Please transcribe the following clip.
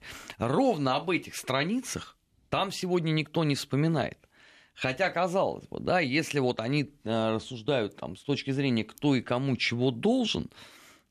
Ровно об этих страницах там сегодня никто не вспоминает. Хотя, казалось бы, да, если вот они рассуждают там, с точки зрения, кто и кому чего должен.